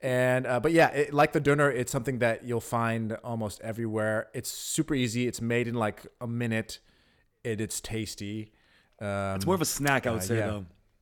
And uh, but yeah it, like the dinner it's something that you'll find almost everywhere it's super easy it's made in like a minute it, it's tasty. Um, it's more of a snack, I uh, would say, yeah.